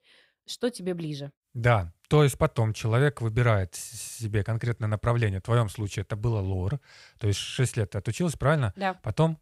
что тебе ближе. Да, то есть потом человек выбирает себе конкретное направление. В твоем случае это было лор, то есть 6 лет ты отучилась, правильно? Да. Потом